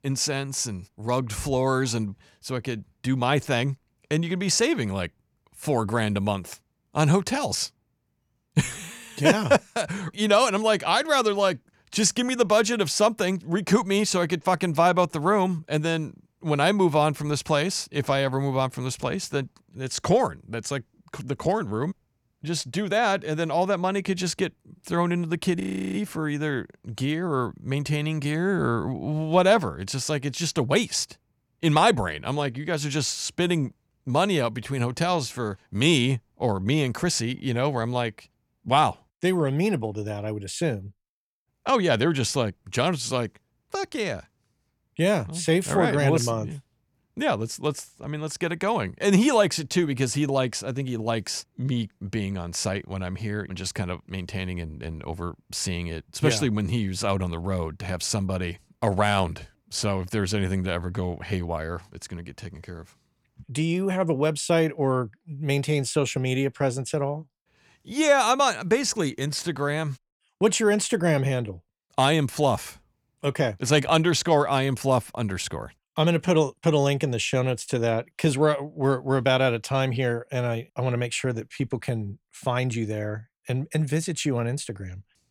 incense and rugged floors and so I could do my thing and you can be saving like four grand a month on hotels yeah you know and I'm like I'd rather like just give me the budget of something recoup me so I could fucking vibe out the room and then. When I move on from this place, if I ever move on from this place, that it's corn. That's like the corn room. Just do that and then all that money could just get thrown into the kitty for either gear or maintaining gear or whatever. It's just like it's just a waste in my brain. I'm like, you guys are just spending money out between hotels for me or me and Chrissy, you know, where I'm like, Wow. They were amenable to that, I would assume. Oh yeah. They were just like John was just like, Fuck yeah. Yeah. Well, save four, four right, grand we'll a month yeah let's let's I mean, let's get it going. And he likes it too, because he likes I think he likes me being on site when I'm here and just kind of maintaining and, and overseeing it, especially yeah. when he's out on the road to have somebody around. so if there's anything to ever go haywire, it's going to get taken care of. Do you have a website or maintain social media presence at all? Yeah, I'm on basically Instagram. What's your Instagram handle? I am fluff. okay. It's like underscore, I am fluff, underscore i'm gonna put a put a link in the show notes to that because we're we're we're about out of time here, and I, I want to make sure that people can find you there and and visit you on Instagram.